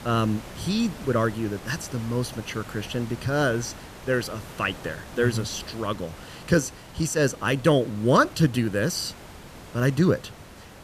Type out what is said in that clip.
um, he would argue that that's the most mature Christian because there's a fight there, there's mm-hmm. a struggle. Because he says, I don't want to do this, but I do it,